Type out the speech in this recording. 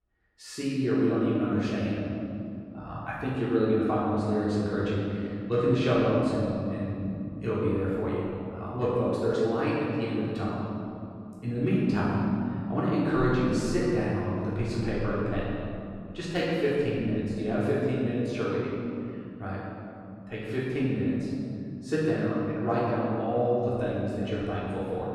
see or we don't even understand. Uh, I think you're really going to find those lyrics encouraging. Look in the show notes and, and it'll be there for you. Uh, look, folks, there's light at the end of the tunnel. In the meantime, i want to encourage you to sit down with a piece of paper and a pen just take 15 minutes do you have 15 minutes sure we do right take 15 minutes sit down and write down all the things that you're thankful for